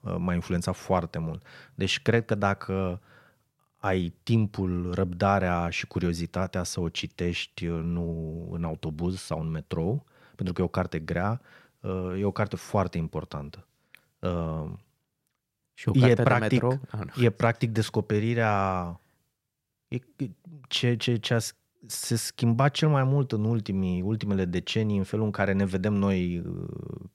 M-a influențat foarte mult. Deci cred că dacă ai timpul, răbdarea și curiozitatea să o citești nu în autobuz sau în metrou, pentru că e o carte grea, e o carte foarte importantă. Și o carte e, de practic, metro? e practic descoperirea e ce ce ce se schimba cel mai mult în ultimii, ultimele decenii în felul în care ne vedem noi